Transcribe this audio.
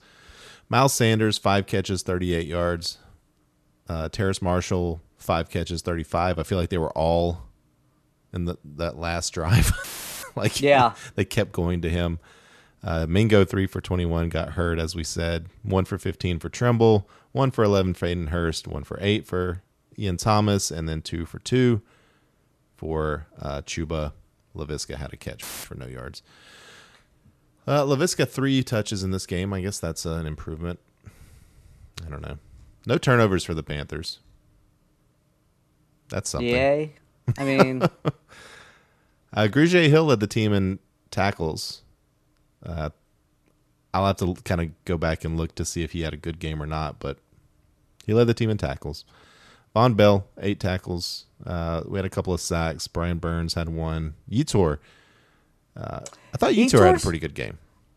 Miles Sanders, five catches, thirty-eight yards. Uh, Terrace Marshall. Five catches, thirty-five. I feel like they were all in the, that last drive. like, yeah, they kept going to him. Uh, Mingo, three for twenty-one, got hurt as we said. One for fifteen for Tremble. One for eleven for Hayden Hurst. One for eight for Ian Thomas, and then two for two for uh, Chuba. LaVisca had a catch for no yards. Uh, Laviska three touches in this game. I guess that's uh, an improvement. I don't know. No turnovers for the Panthers. That's something. Yeah. I mean, Uh, Grigier Hill led the team in tackles. Uh, I'll have to kind of go back and look to see if he had a good game or not, but he led the team in tackles. Von Bell, eight tackles. Uh, We had a couple of sacks. Brian Burns had one. Etor. I thought Etor had a pretty good game.